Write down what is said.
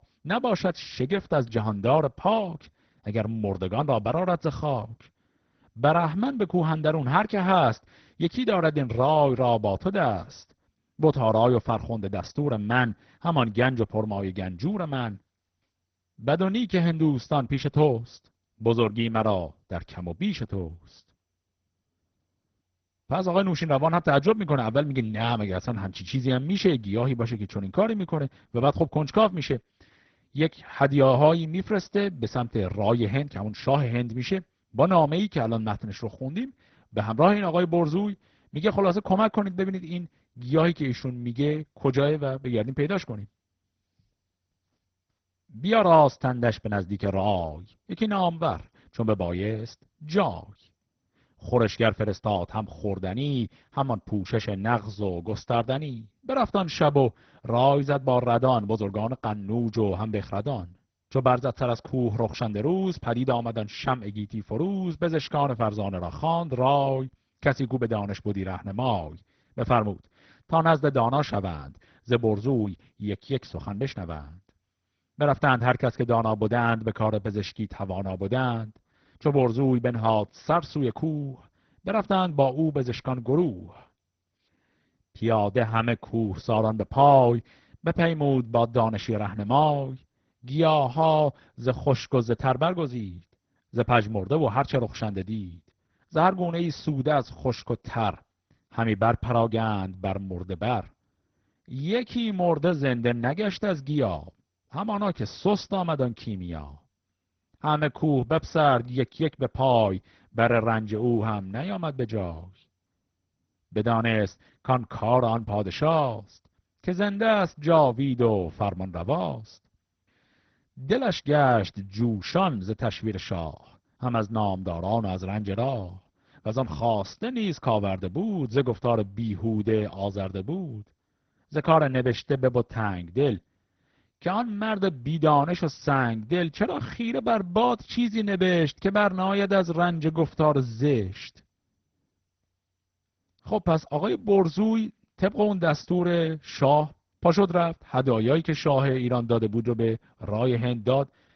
نباشد شگفت از جهاندار پاک اگر مردگان را برارد ز خاک بررحمن به کوهندرون هر که هست یکی دارد این رای را با تو دست بطارای و فرخوند دستور من همان گنج و پرمای گنجور من بدونی که هندوستان پیش توست بزرگی مرا در کم و بیش توست پس آقای نوشین روان هم تعجب میکنه اول میگه نه مگه اصلا همچی چیزی هم میشه گیاهی باشه که چون این کاری میکنه و بعد خب کنچکاف میشه یک هدیههایی میفرسته به سمت رای هند که همون شاه هند میشه با نامه ای که الان متنش رو خوندیم به همراه این آقای برزوی میگه خلاصه کمک کنید ببینید این گیاهی که ایشون میگه کجای و بگردیم پیداش کنیم بیا به نزدیک رای یکی نامور چون به بایست جای خورشگر فرستاد هم خوردنی همان پوشش نغز و گستردنی برفتان شب و رای زد با ردان بزرگان قنوج و هم بخردان چو برزد سر از کوه رخشند روز پدید آمدن شم گیتی فروز بزشکان فرزانه را خواند رای کسی گو به دانش بودی رهنمای بفرمود تا نزد دانا شوند ز برزوی یک یک سخن بشنوند برفتند هر کس که دانا بودند به کار پزشکی توانا بودند چو برزوی بنهاد سر سوی کوه برفتند با او بزشکان گروه پیاده همه کوه ساران به پای بپیمود با دانشی رهنمای گیاها ز خشک و ز تر برگزید ز پج مرده و هرچه رخشنده دید ز هر گونه ای سوده از خشک و تر همی بر پراگند بر مرده بر یکی مرده زنده نگشت از گیا همانا که سست آمدان کیمیا همه کوه بپسرد یک یک به پای بر رنج او هم نیامد به جای بدانست کان کار آن پادشاست که زنده است جاوید و فرمان رواست دلش گشت جوشان ز تشویر شاه هم از نامداران و از رنج راه و از آن خواسته نیز کاورده بود ز گفتار بیهوده آزرده بود ز کار نوشته به تنگ دل که آن مرد بیدانش و سنگ دل چرا خیره بر باد چیزی نبشت که بر از رنج گفتار زشت خب پس آقای برزوی طبق اون دستور شاه پاشد رفت هدایایی که شاه ایران داده بود رو به رای هند داد